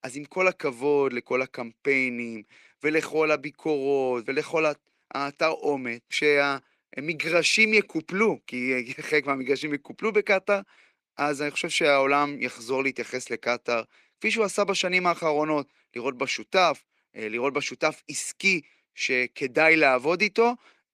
אז עם כל הכבוד לכל הקמפיינים ולכל הביקורות ולכל הת... האתר אומץ, שהמגרשים יקופלו, כי חלק מהמגרשים יקופלו בקטר, אז אני חושב שהעולם יחזור להתייחס לקטר, כפי שהוא עשה בשנים האחרונות, לראות בשותף, לראות בשותף עסקי שכדאי לעבוד איתו.